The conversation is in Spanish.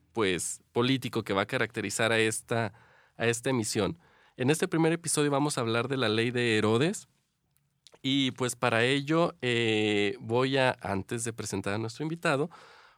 pues político que va a caracterizar a esta, a esta emisión en este primer episodio vamos a hablar de la ley de herodes y pues para ello eh, voy a, antes de presentar a nuestro invitado,